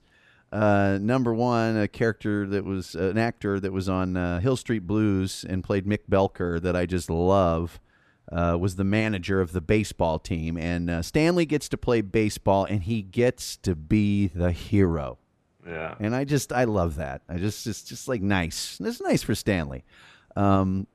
Uh, number one, a character that was uh, an actor that was on uh, Hill Street Blues and played Mick Belker, that I just love, uh, was the manager of the baseball team. And uh, Stanley gets to play baseball and he gets to be the hero. Yeah. And I just I love that. I just it's just like nice. It's nice for Stanley. Um